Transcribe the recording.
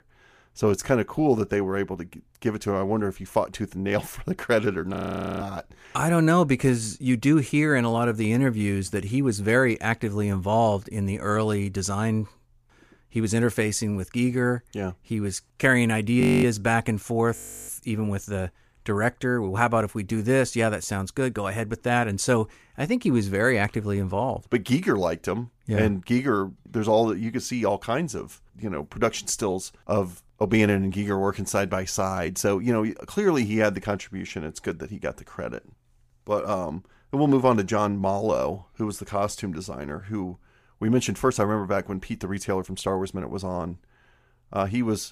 So it's kind of cool that they were able to give it to him. I wonder if he fought tooth and nail for the credit or not. I don't know because you do hear in a lot of the interviews that he was very actively involved in the early design. He was interfacing with Giger. Yeah. He was carrying ideas back and forth, even with the director. Well, how about if we do this? Yeah, that sounds good. Go ahead with that. And so I think he was very actively involved. But Giger liked him, yeah. and Giger, there's all you can see all kinds of you know production stills of obannon and giger working side by side so you know clearly he had the contribution it's good that he got the credit but um, and we'll move on to john mallow who was the costume designer who we mentioned first i remember back when pete the retailer from star wars minute was on uh, he was